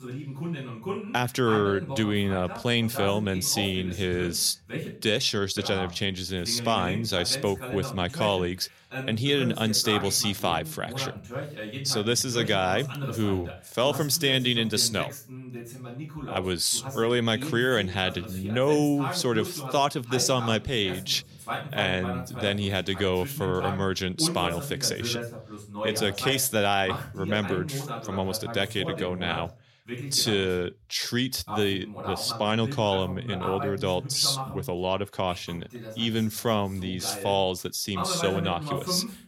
After doing a plane film and seeing his dish or his degenerative changes in his spines, I spoke with my colleagues and he had an unstable C5 fracture. So this is a guy who fell from standing into snow. I was early in my career and had no sort of thought of this on my page. And then he had to go for emergent spinal fixation. It's a case that I remembered from almost a decade ago now to treat the, the spinal column in older adults with a lot of caution, even from these falls that seem so innocuous.